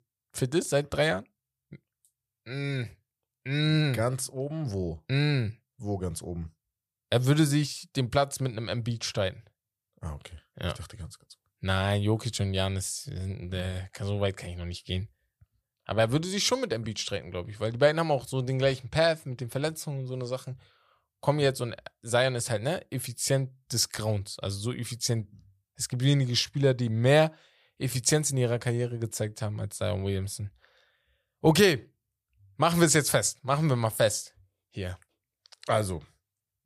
Fit ist seit drei Jahren. Mm. Mm. Ganz oben, wo? Mm. Wo ganz oben? Er würde sich den Platz mit einem Embiid streiten. Ah okay. Ja. Ich dachte ganz ganz. Nein, Jokic und Janis, äh, so weit kann ich noch nicht gehen. Aber er würde sich schon mit Embiid streiten, glaube ich, weil die beiden haben auch so den gleichen Path mit den Verletzungen und so eine Sachen. Kommen jetzt und Zion ist halt ne effizient des Grounds. also so effizient. Es gibt wenige Spieler, die mehr. Effizienz in ihrer Karriere gezeigt haben als Sarah Williamson. Okay, machen wir es jetzt fest. Machen wir mal fest hier. Also,